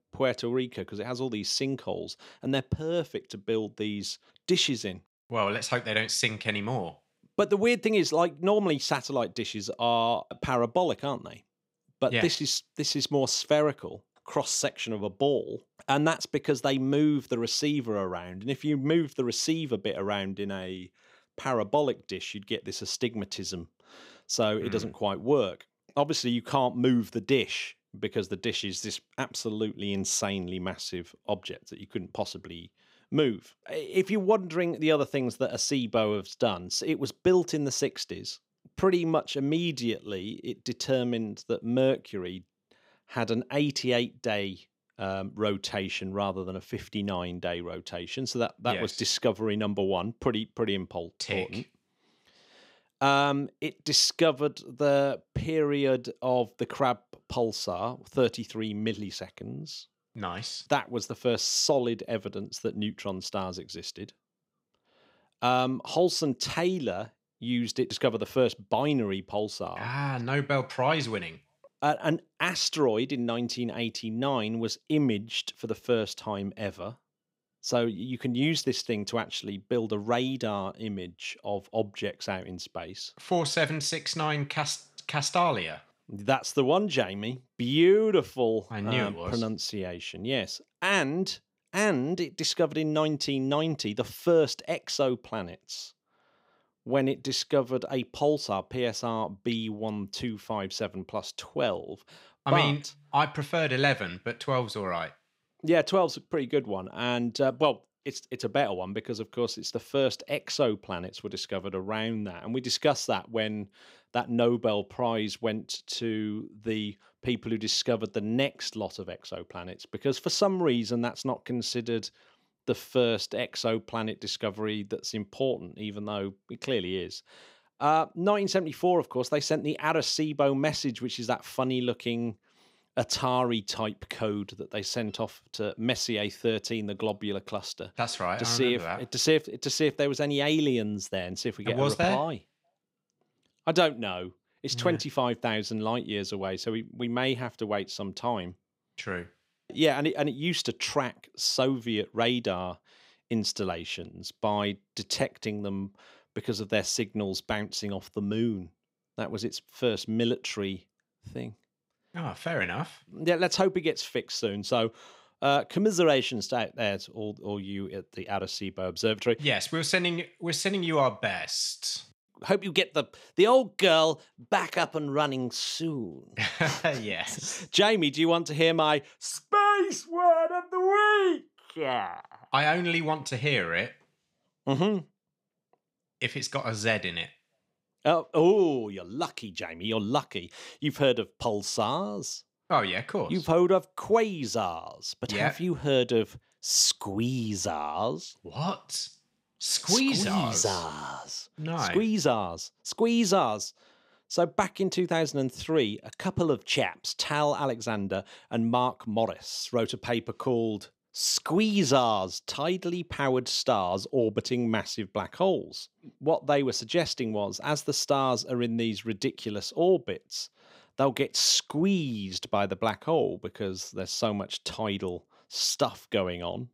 Puerto Rico, because it has all these sinkholes, and they're perfect to build these dishes in. Well, let's hope they don't sink anymore but the weird thing is like normally satellite dishes are parabolic aren't they but yeah. this is this is more spherical cross section of a ball and that's because they move the receiver around and if you move the receiver bit around in a parabolic dish you'd get this astigmatism so it mm. doesn't quite work obviously you can't move the dish because the dish is this absolutely insanely massive object that you couldn't possibly move if you're wondering the other things that a have has done it was built in the 60s pretty much immediately it determined that mercury had an 88 day um, rotation rather than a 59 day rotation so that, that yes. was discovery number one pretty, pretty important um, it discovered the period of the crab pulsar 33 milliseconds Nice. That was the first solid evidence that neutron stars existed. Um, Holson Taylor used it to discover the first binary pulsar. Ah, Nobel Prize winning. Uh, an asteroid in 1989 was imaged for the first time ever. So you can use this thing to actually build a radar image of objects out in space. 4769 Cast- Castalia. That's the one, Jamie. Beautiful I knew uh, it pronunciation. Yes. And and it discovered in 1990 the first exoplanets when it discovered a pulsar, PSR B1257 plus 12. I but, mean, I preferred 11, but 12's all right. Yeah, 12's a pretty good one. And, uh, well,. It's, it's a better one because, of course, it's the first exoplanets were discovered around that. And we discussed that when that Nobel Prize went to the people who discovered the next lot of exoplanets. Because for some reason, that's not considered the first exoplanet discovery that's important, even though it clearly is. Uh, 1974, of course, they sent the Arecibo message, which is that funny looking. Atari type code that they sent off to Messier thirteen, the globular cluster. That's right. To, I see, if, that. to see if to see if there was any aliens there and see if we get and a was reply. There? I don't know. It's yeah. twenty five thousand light years away, so we, we may have to wait some time. True. Yeah, and it, and it used to track Soviet radar installations by detecting them because of their signals bouncing off the moon. That was its first military thing. Ah oh, fair enough. Yeah let's hope it gets fixed soon. So uh commiserations out there to all all you at the Outer Observatory. Yes, we're sending we're sending you our best. Hope you get the the old girl back up and running soon. yes. Jamie, do you want to hear my space word of the week? Yeah. I only want to hear it mhm if it's got a z in it. Oh, oh, you're lucky, Jamie. You're lucky. You've heard of pulsars. Oh, yeah, of course. You've heard of quasars. But yeah. have you heard of squeezars? What? Squeezars. Squeezars. No. Squeezars. Squeezars. So, back in 2003, a couple of chaps, Tal Alexander and Mark Morris, wrote a paper called. Squeezars, tidally powered stars orbiting massive black holes. What they were suggesting was as the stars are in these ridiculous orbits, they'll get squeezed by the black hole because there's so much tidal stuff going on.